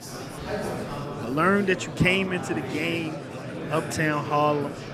I learned that you came into the game in Uptown Harlem.